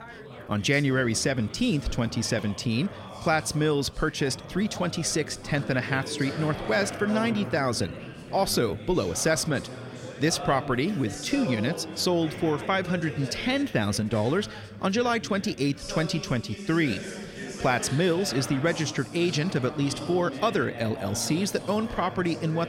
On January 17, 2017, Platts Mills purchased 326 10th and a half Street Northwest for $90,000, also below assessment. This property, with two units, sold for $510,000 on July 28, 2023. Platts Mills is the registered agent of at least 4 other LLCs that own property in